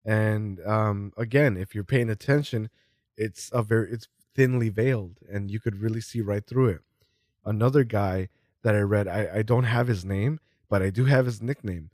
and um, again if you're paying attention it's a very it's thinly veiled and you could really see right through it another guy that i read i, I don't have his name but i do have his nickname